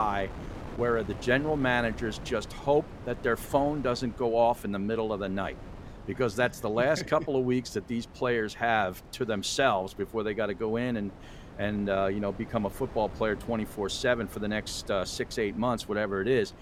where the general managers just hope that their phone doesn't go off in the middle of the night because that's the last couple of weeks that these players have to themselves before they got to go in and and, uh, you know, become a football player 24 seven for the next uh, six, eight months, whatever it is.